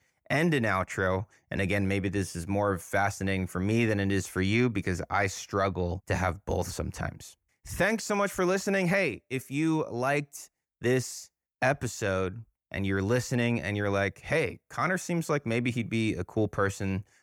end an outro and again maybe this is more fascinating for me than it is for you because i struggle to have both sometimes thanks so much for listening hey if you liked this episode and you're listening and you're like hey connor seems like maybe he'd be a cool person